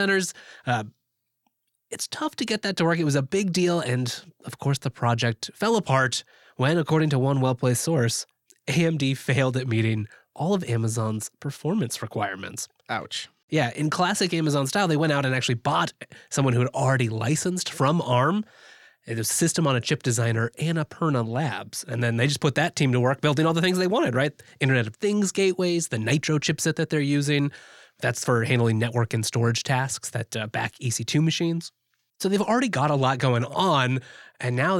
Uh, it's tough to get that to work. It was a big deal. And of course, the project fell apart when, according to one well placed source, AMD failed at meeting all of Amazon's performance requirements. Ouch. Yeah, in classic Amazon style, they went out and actually bought someone who had already licensed from ARM. The system on a chip designer, Anna Perna Labs, and then they just put that team to work building all the things they wanted. Right, Internet of Things gateways, the Nitro chipset that they're using—that's for handling network and storage tasks that uh, back EC2 machines. So they've already got a lot going on, and now